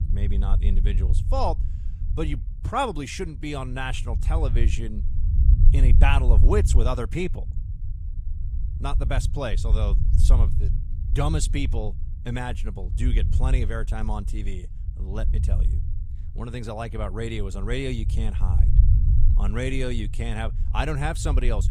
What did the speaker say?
maybe not the individual's fault but you. Probably shouldn't be on national television in a battle of wits with other people. Not the best place, although some of the dumbest people imaginable do get plenty of airtime on TV. Let me tell you. One of the things I like about radio is on radio, you can't hide. On radio, you can't have. I don't have somebody else